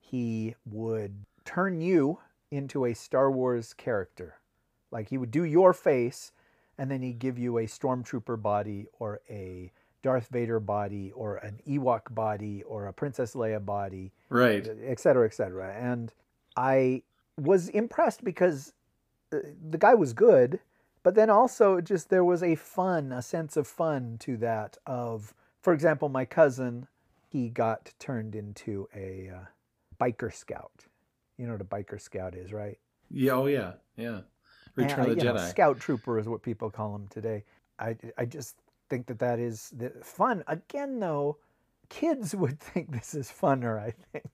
he would turn you into a star wars character like he would do your face and then he'd give you a stormtrooper body or a darth vader body or an ewok body or a princess leia body right et cetera, et cetera. and i was impressed because the guy was good but then also just there was a fun a sense of fun to that of for example my cousin he got turned into a uh, biker scout you know what a biker scout is, right? Yeah, oh, yeah, yeah. Return and, uh, of the Jedi. Know, scout trooper is what people call him today. I, I just think that that is fun. Again, though, kids would think this is funner, I think.